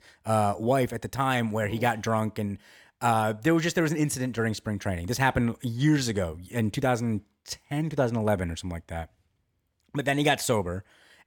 uh, wife at the time where Ooh. he got drunk and uh, there was just there was an incident during spring training this happened years ago in 2010 2011 or something like that but then he got sober